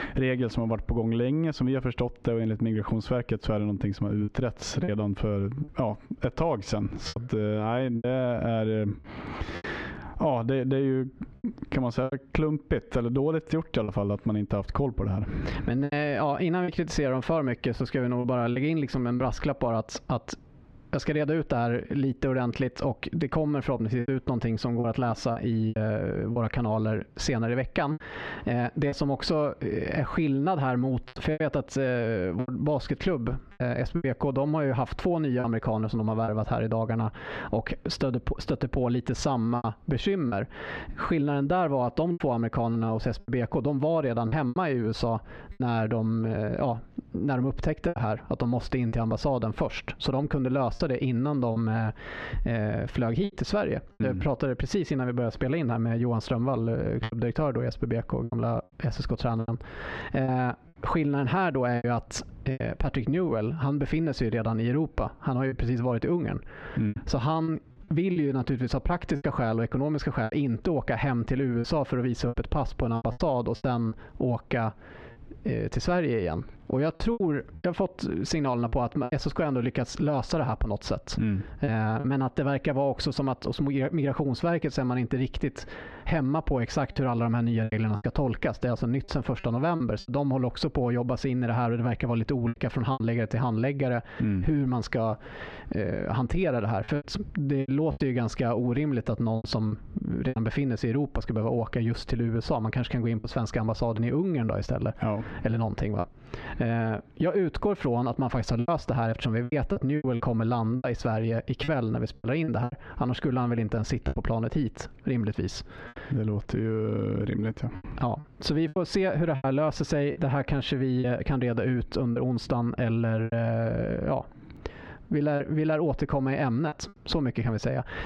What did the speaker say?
regel som har varit på gång länge som vi har förstått det och enligt Migrationsverket så är det någonting som har uträtts redan för ja, ett tag sedan. Så mm. att nej, det är ja, det, det är ju kan man säga klumpigt eller dåligt gjort i alla fall att man inte haft koll på det här? Men eh, ja, innan vi kritiserar dem för mycket så ska vi nog bara lägga in liksom en brasklapp bara att, att jag ska reda ut det här lite ordentligt och det kommer förhoppningsvis ut någonting som går att läsa i eh, våra kanaler senare i veckan. Eh, det som också är skillnad här mot, för jag vet att eh, vår basketklubb, eh, SBBK, de har ju haft två nya amerikaner som de har värvat här i dagarna och stötte på lite samma bekymmer. Skillnaden där var att de två amerikanerna hos SBBK, de var redan hemma i USA när de, ja, när de upptäckte det här, att de måste in till ambassaden först. Så de kunde lösa det innan de eh, flög hit till Sverige. Jag mm. pratade precis innan vi började spela in här med Johan Strömvall, klubbdirektör då i SBBK, gamla SSK-tränaren. Eh, skillnaden här då är ju att eh, Patrick Newell, han befinner sig ju redan i Europa. Han har ju precis varit i Ungern. Mm. Så han vill ju naturligtvis av praktiska skäl och ekonomiska skäl inte åka hem till USA för att visa upp ett pass på en ambassad och sen åka eh, till Sverige igen. Och jag tror, jag har fått signalerna på att man, SSK ändå lyckats lösa det här på något sätt. Mm. Eh, men att det verkar vara också som att hos Migrationsverket ser man inte riktigt hemma på exakt hur alla de här nya reglerna ska tolkas. Det är alltså nytt sedan första november. Så de håller också på att jobba sig in i det här och det verkar vara lite olika från handläggare till handläggare mm. hur man ska hantera det här. för Det låter ju ganska orimligt att någon som redan befinner sig i Europa ska behöva åka just till USA. Man kanske kan gå in på svenska ambassaden i Ungern då istället. Ja. eller någonting, va? Jag utgår från att man faktiskt har löst det här eftersom vi vet att Newell kommer landa i Sverige ikväll när vi spelar in det här. Annars skulle han väl inte ens sitta på planet hit rimligtvis. Det låter ju rimligt. Ja. Ja. Så vi får se hur det här löser sig. Det här kanske vi kan reda ut under onsdagen eller ja vi lär, vi lär återkomma i ämnet, så mycket kan vi säga.